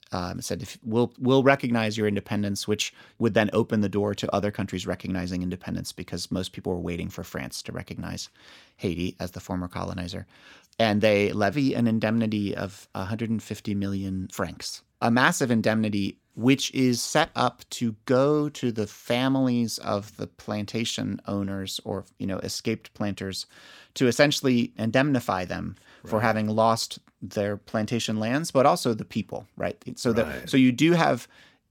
Um, it said, if, "We'll we'll recognize your independence," which would then open the door to other countries recognizing independence, because most people were waiting for France to recognize Haiti as the former colonizer. And they levy an indemnity of 150 million francs, a massive indemnity, which is set up to go to the families of the plantation owners or, you know, escaped planters, to essentially indemnify them right. for having lost their plantation lands, but also the people, right? So, right. The, so you do have